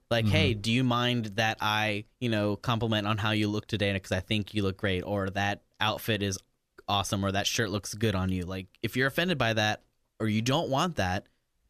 Like, mm-hmm. hey, do you mind that I, you know, compliment on how you look today because I think you look great, or that outfit is awesome, or that shirt looks good on you. Like, if you're offended by that or you don't want that